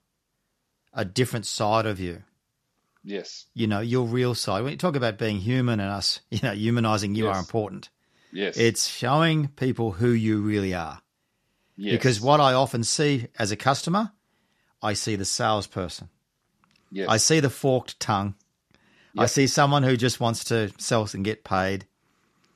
a different side of you. Yes. You know, your real side. When you talk about being human and us, you know, humanizing you yes. are important. Yes. It's showing people who you really are. Yes. Because what I often see as a customer, I see the salesperson, yes. I see the forked tongue, yes. I see someone who just wants to sell and get paid.